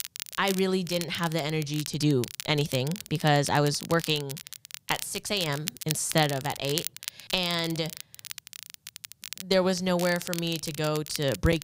I really didn't have the energy to do anything because I was working at 6 a.m. instead of at 8. And there was nowhere for me to go to break